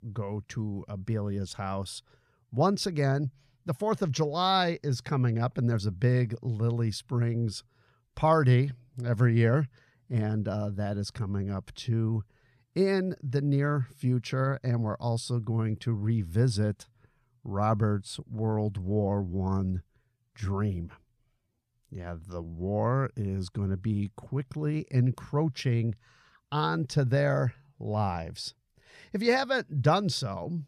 go to Abelia's house once again. The 4th of July is coming up, and there's a big Lily Springs party every year, and uh, that is coming up too in the near future. And we're also going to revisit Robert's World War I dream. Yeah, the war is going to be quickly encroaching onto their lives. If you haven't done so,